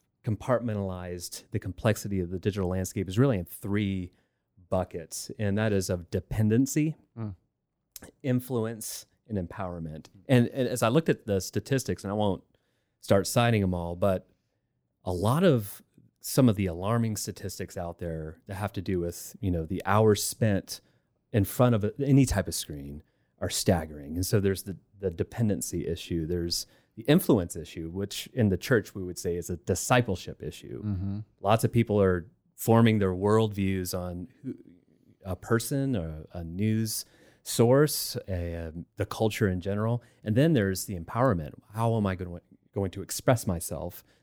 compartmentalized the complexity of the digital landscape is really in three buckets and that is of dependency mm. influence and empowerment and, and as i looked at the statistics and i won't start citing them all but a lot of some of the alarming statistics out there that have to do with you know the hours spent in front of a, any type of screen are staggering and so there's the the dependency issue there's the influence issue, which in the church we would say is a discipleship issue. Mm-hmm. Lots of people are forming their worldviews on who, a person or a news source, the culture in general. And then there's the empowerment how am I going to, going to express myself?